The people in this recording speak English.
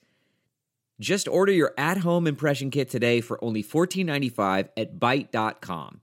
Just order your at home impression kit today for only $14.95 at bite.com.